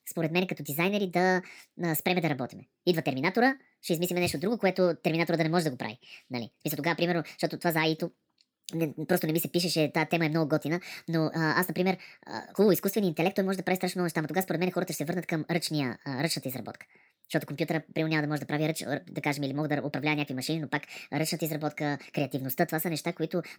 според мен, като дизайнери, да а, спреме да работиме. Идва терминатора, ще измислиме нещо друго, което терминатора да не може да го прави. Нали? В смисъл тогава, примерно, защото това за ито. Не, просто не ми се пише, че тази тема е много готина, но а, аз, например, хубаво, изкуствени интелект той може да прави страшно много неща, но тогава според мен хората ще се върнат към ръчния, а, ръчната изработка. Защото компютъра, према, няма да може да прави ръч, да кажем, или мога да управлява някакви машини, но пак ръчната изработка, креативността, това са неща, които